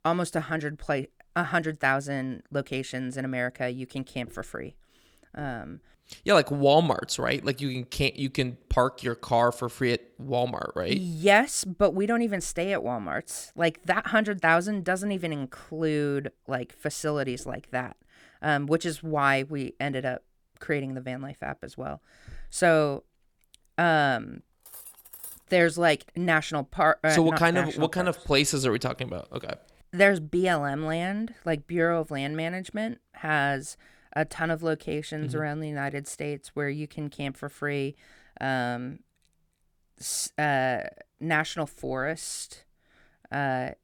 almost 100,000 pla- 100, locations in America you can camp for free um. yeah like walmarts right like you can can't you can park your car for free at walmart right yes but we don't even stay at walmarts like that hundred thousand doesn't even include like facilities like that um, which is why we ended up creating the van life app as well so um there's like national park so uh, what kind of what parks. kind of places are we talking about okay there's blm land like bureau of land management has. A ton of locations mm-hmm. around the United States where you can camp for free. Um, uh, National forest